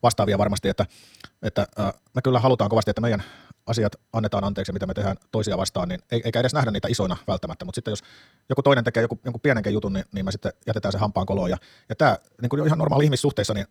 vastaavia varmasti, että, että äh, me kyllä halutaan kovasti, että meidän asiat annetaan anteeksi mitä me tehdään toisia vastaan, niin ei, eikä edes nähdä niitä isoina välttämättä, mutta sitten jos joku toinen tekee joku, jonkun pienenkin jutun, niin, niin me sitten jätetään se hampaan koloon ja, ja tämä niin kuin jo ihan normaali ihmissuhteissa, niin